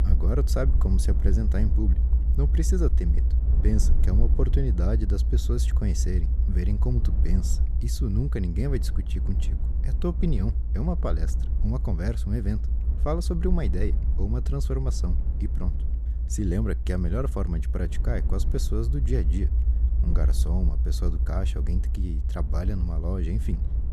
Agora tu sabe como se apresentar em público. Não precisa ter medo. Pensa que é uma oportunidade das pessoas te conhecerem, verem como tu pensa. Isso nunca ninguém vai discutir contigo. É tua opinião, é uma palestra, uma conversa, um evento. Fala sobre uma ideia ou uma transformação e pronto. Se lembra que a melhor forma de praticar é com as pessoas do dia a dia. Um garçom, uma pessoa do caixa, alguém que trabalha numa loja, enfim.